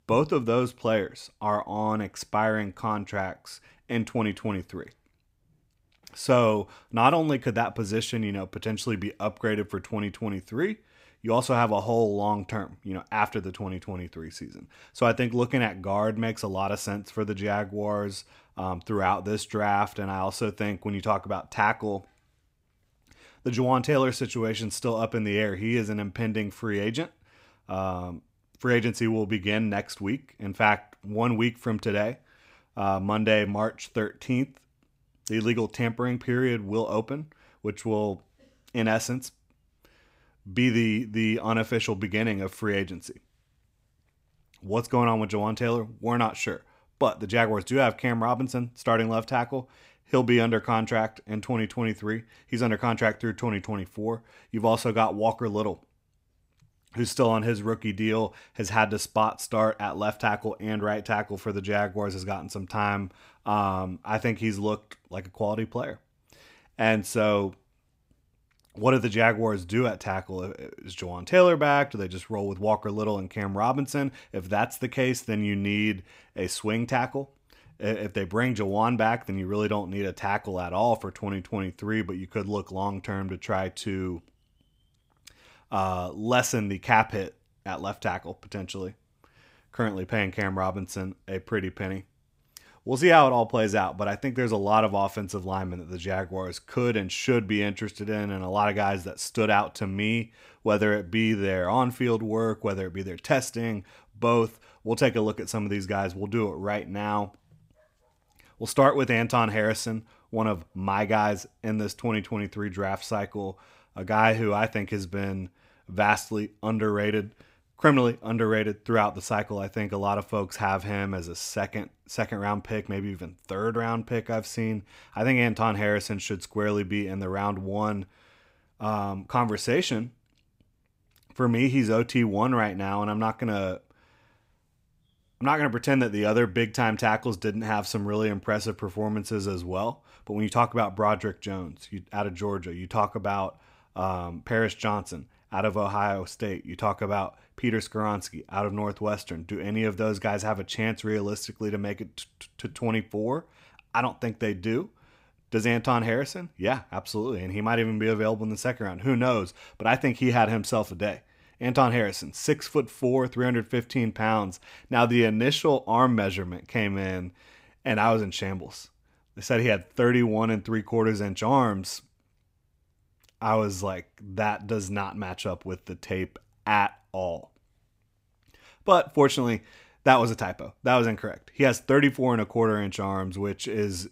both of those players are on expiring contracts in 2023, so not only could that position, you know, potentially be upgraded for 2023, you also have a whole long term, you know, after the 2023 season. So I think looking at guard makes a lot of sense for the Jaguars um, throughout this draft. And I also think when you talk about tackle, the Juwan Taylor situation is still up in the air. He is an impending free agent. Um, free agency will begin next week. In fact, one week from today. Uh, Monday, March thirteenth, the legal tampering period will open, which will, in essence, be the the unofficial beginning of free agency. What's going on with Jawan Taylor? We're not sure, but the Jaguars do have Cam Robinson, starting left tackle. He'll be under contract in twenty twenty three. He's under contract through twenty twenty four. You've also got Walker Little. Who's still on his rookie deal has had to spot start at left tackle and right tackle for the Jaguars, has gotten some time. Um, I think he's looked like a quality player. And so, what do the Jaguars do at tackle? Is Jawan Taylor back? Do they just roll with Walker Little and Cam Robinson? If that's the case, then you need a swing tackle. If they bring Jawan back, then you really don't need a tackle at all for 2023, but you could look long term to try to uh lessen the cap hit at left tackle potentially currently paying cam robinson a pretty penny we'll see how it all plays out but i think there's a lot of offensive linemen that the jaguars could and should be interested in and a lot of guys that stood out to me whether it be their on-field work whether it be their testing both we'll take a look at some of these guys we'll do it right now we'll start with anton harrison one of my guys in this 2023 draft cycle a guy who i think has been vastly underrated, criminally underrated throughout the cycle. I think a lot of folks have him as a second second round pick, maybe even third round pick I've seen. I think Anton Harrison should squarely be in the round one um, conversation. For me, he's oT1 right now and I'm not gonna I'm not gonna pretend that the other big time tackles didn't have some really impressive performances as well. but when you talk about Broderick Jones you, out of Georgia, you talk about um, Paris Johnson. Out of Ohio State, you talk about Peter Skoronsky out of Northwestern. Do any of those guys have a chance realistically to make it t- t- to twenty four I don't think they do. does anton Harrison? yeah, absolutely, and he might even be available in the second round. Who knows, but I think he had himself a day. anton Harrison, six foot four, three hundred fifteen pounds. Now the initial arm measurement came in, and I was in shambles. They said he had thirty one and three quarters inch arms. I was like, that does not match up with the tape at all. But fortunately, that was a typo. That was incorrect. He has 34 and a quarter inch arms, which is